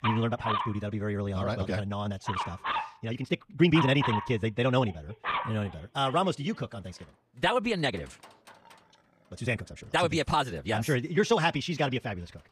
You need to learn about pirates' booty. That'll be very early on. All as right, well. okay. Kind of gnaw on that sort of stuff. You know, you can stick green beans in anything with kids. They they don't know any better. They don't know any better. Uh, Ramos, do you cook on Thanksgiving? That would be a negative. But Suzanne cooks, I'm sure. Like that something. would be a positive. Yeah, I'm sure. You're so happy. She's got to be a fabulous cook.